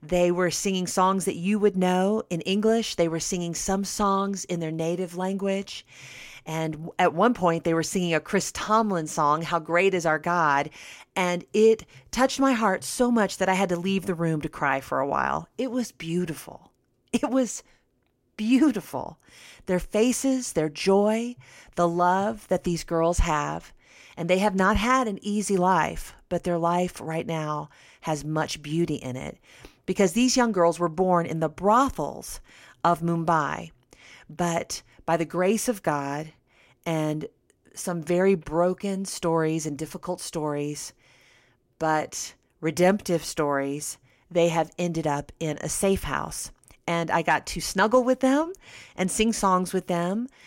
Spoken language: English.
they were singing songs that you would know in english they were singing some songs in their native language and at one point they were singing a chris tomlin song how great is our god and it touched my heart so much that i had to leave the room to cry for a while it was beautiful it was Beautiful. Their faces, their joy, the love that these girls have. And they have not had an easy life, but their life right now has much beauty in it because these young girls were born in the brothels of Mumbai. But by the grace of God and some very broken stories and difficult stories, but redemptive stories, they have ended up in a safe house. And I got to snuggle with them and sing songs with them.